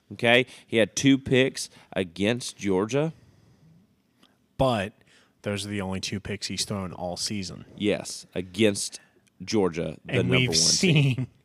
Okay? He had two picks against Georgia. But those are the only two picks he's thrown all season. Yes, against Georgia. The and we've number one seen team.